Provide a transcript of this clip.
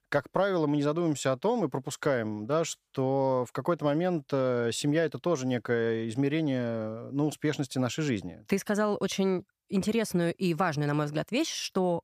как правило, мы не задумываемся о том и пропускаем, да, что в какой-то момент семья — это тоже некое измерение, ну, успешности нашей жизни. Ты сказал очень Интересную и важную, на мой взгляд, вещь, что